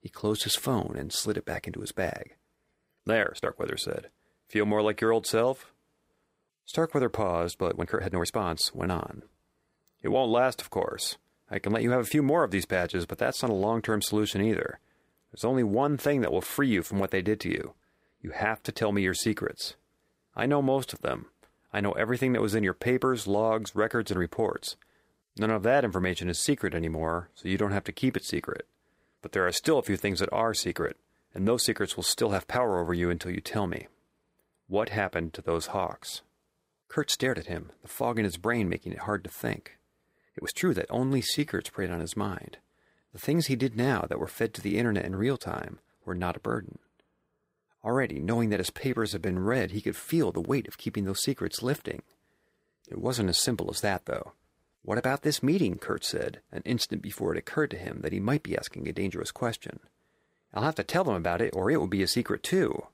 He closed his phone and slid it back into his bag. "There," Starkweather said, "feel more like your old self?" Starkweather paused, but when Kurt had no response, went on. "It won't last, of course. I can let you have a few more of these patches, but that's not a long-term solution either. There's only one thing that will free you from what they did to you. You have to tell me your secrets. I know most of them." I know everything that was in your papers, logs, records, and reports. None of that information is secret anymore, so you don't have to keep it secret. But there are still a few things that are secret, and those secrets will still have power over you until you tell me. What happened to those hawks? Kurt stared at him, the fog in his brain making it hard to think. It was true that only secrets preyed on his mind. The things he did now, that were fed to the internet in real time, were not a burden. Already, knowing that his papers had been read, he could feel the weight of keeping those secrets lifting. It wasn't as simple as that, though. What about this meeting? Kurt said, an instant before it occurred to him that he might be asking a dangerous question. I'll have to tell them about it, or it will be a secret, too.